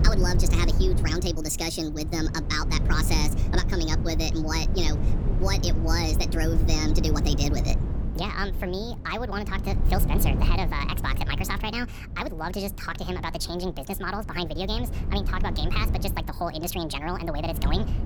I would love just to have a huge roundtable discussion with them about that process, about coming up with it, and what you know what it was that drove them to do what they did with it yeah um for me i would want to talk to phil spencer the head of uh, xbox at microsoft right now i would love to just talk to him about the changing business models behind video games i mean talk about game pass but just like the whole industry in general and the way that it's going